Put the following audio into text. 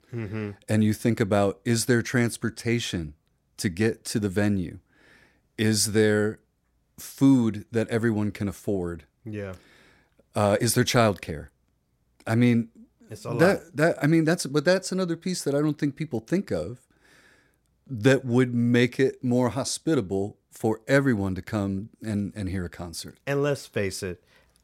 and you think about is there transportation to get to the venue is there food that everyone can afford yeah uh is there child care i mean it's a lot. That, that i mean that's but that's another piece that i don't think people think of that would make it more hospitable for everyone to come and and hear a concert and let's face it